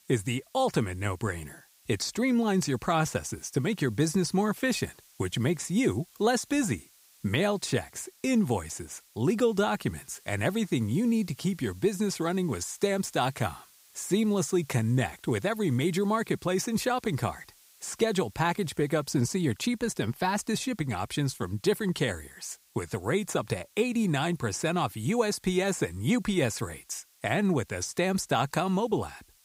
is the ultimate no brainer. It streamlines your processes to make your business more efficient, which makes you less busy. Mail checks, invoices, legal documents, and everything you need to keep your business running with Stamps.com seamlessly connect with every major marketplace and shopping cart. Schedule package pickups and see your cheapest and fastest shipping options from different carriers with rates up to 89% off USPS and UPS rates. And with the stamps.com mobile app,